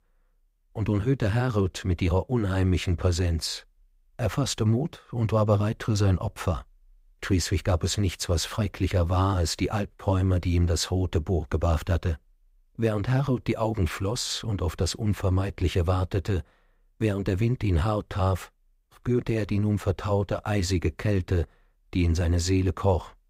und unhöhte Harold mit ihrer unheimlichen Präsenz. Er fasste Mut und war bereit für sein Opfer. Schließlich gab es nichts, was frecklicher war, als die Altbäume, die ihm das rote Buch gebarft hatte. Während Harold die Augen schloss und auf das Unvermeidliche wartete, während der Wind ihn hart traf, spürte er die nun vertaute, eisige Kälte, die in seine Seele kroch.